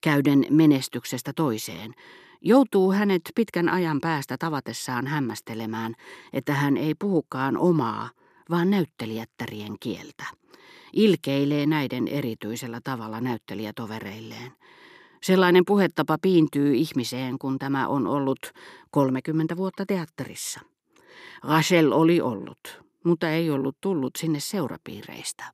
käyden menestyksestä toiseen, joutuu hänet pitkän ajan päästä tavatessaan hämmästelemään, että hän ei puhukaan omaa, vaan näyttelijättärien kieltä. Ilkeilee näiden erityisellä tavalla näyttelijätovereilleen. Sellainen puhetapa piintyy ihmiseen, kun tämä on ollut 30 vuotta teatterissa. Rachel oli ollut, mutta ei ollut tullut sinne seurapiireistä.